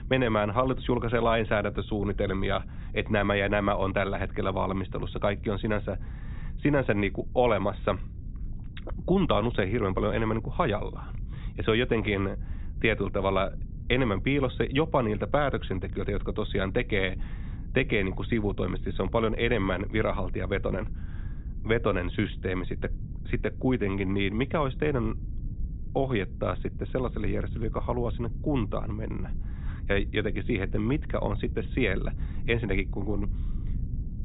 menemään hallitus julkaisee lainsäädäntösuunnitelmia, että nämä ja nämä on tällä hetkellä valmistelussa kaikki on sinänsä, sinänsä niin kuin olemassa. Kunta on usein hirveän paljon enemmän niin kuin hajallaan. Ja se on jotenkin tietyllä tavalla enemmän piilossa jopa niiltä päätöksentekijöiltä, jotka tosiaan tekee, tekee niin sivutoimista. se on paljon enemmän viranhaltija vetonen vetonen systeemi sitten, sitten, kuitenkin, niin mikä olisi teidän ohjettaa sitten sellaiselle järjestelylle, joka haluaa sinne kuntaan mennä? Ja jotenkin siihen, että mitkä on sitten siellä. Ensinnäkin kun, kun